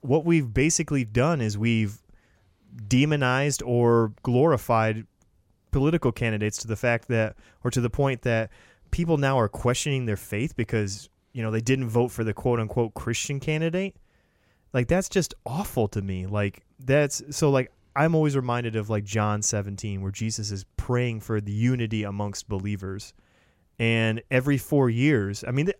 what we've basically done is we've demonized or glorified political candidates to the fact that or to the point that people now are questioning their faith because you know they didn't vote for the quote unquote christian candidate like that's just awful to me like that's so like i'm always reminded of like john 17 where jesus is praying for the unity amongst believers and every four years, I mean,